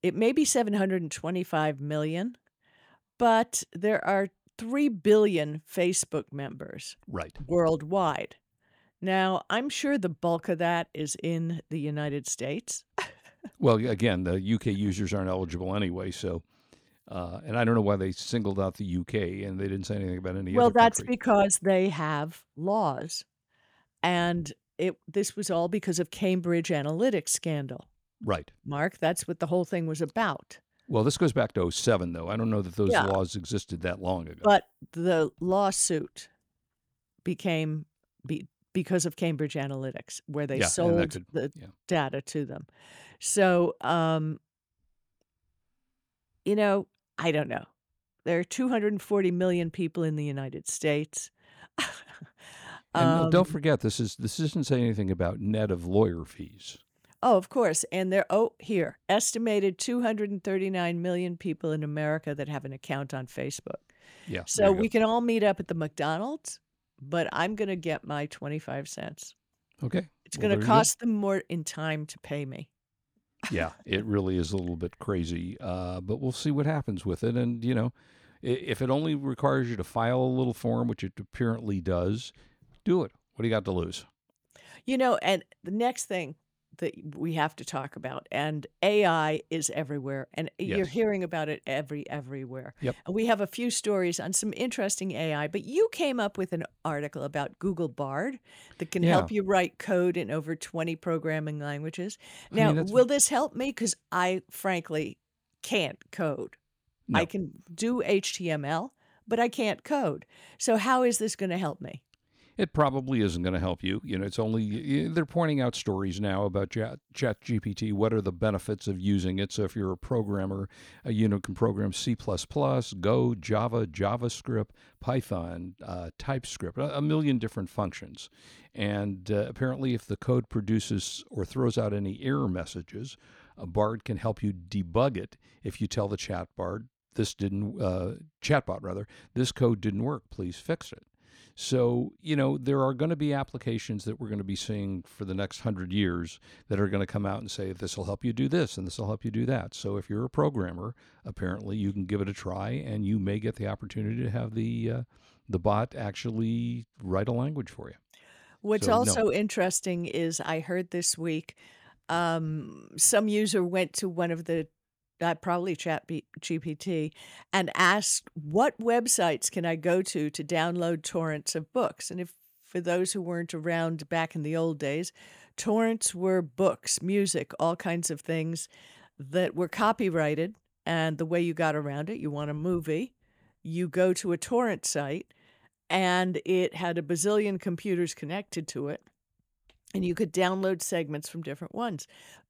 it may be seven hundred twenty-five million, but there are. 3 billion facebook members right. worldwide now i'm sure the bulk of that is in the united states well again the uk users aren't eligible anyway so uh, and i don't know why they singled out the uk and they didn't say anything about any well other that's country. because right. they have laws and it this was all because of cambridge analytics scandal right mark that's what the whole thing was about well this goes back to 07 though i don't know that those yeah, laws existed that long ago but the lawsuit became be- because of cambridge analytics where they yeah, sold could, the yeah. data to them so um, you know i don't know there are 240 million people in the united states um, and well, don't forget this is this does not say anything about net of lawyer fees Oh, of course. And they're, oh, here, estimated 239 million people in America that have an account on Facebook. Yeah. So we go. can all meet up at the McDonald's, but I'm going to get my 25 cents. Okay. It's well, going to cost go. them more in time to pay me. yeah. It really is a little bit crazy. Uh, but we'll see what happens with it. And, you know, if it only requires you to file a little form, which it apparently does, do it. What do you got to lose? You know, and the next thing that we have to talk about and AI is everywhere and yes. you're hearing about it every everywhere. Yep. We have a few stories on some interesting AI but you came up with an article about Google Bard that can yeah. help you write code in over 20 programming languages. Now, I mean, will this help me cuz I frankly can't code. No. I can do HTML, but I can't code. So how is this going to help me? It probably isn't going to help you. You know, it's only they're pointing out stories now about Chat, chat GPT. What are the benefits of using it? So if you're a programmer, you know can program C++, Go, Java, JavaScript, Python, uh, TypeScript, a million different functions. And uh, apparently, if the code produces or throws out any error messages, a Bard can help you debug it. If you tell the chat Bard, this didn't uh, chatbot rather this code didn't work, please fix it. So you know there are going to be applications that we're going to be seeing for the next hundred years that are going to come out and say this will help you do this and this will help you do that. So if you're a programmer, apparently you can give it a try and you may get the opportunity to have the uh, the bot actually write a language for you. What's so, also no. interesting is I heard this week um, some user went to one of the. Probably Chat GPT, and asked, What websites can I go to to download torrents of books? And if for those who weren't around back in the old days, torrents were books, music, all kinds of things that were copyrighted. And the way you got around it, you want a movie, you go to a torrent site, and it had a bazillion computers connected to it, and you could download segments from different ones.